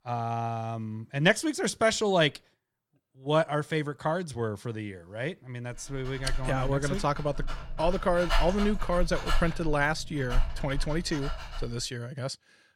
and next week's our special like what our favorite cards were for the year, right? I mean that's what we got going yeah, on. Yeah, we're gonna week. talk about the all the cards, all the new cards that were printed last year, 2022, so this year I guess.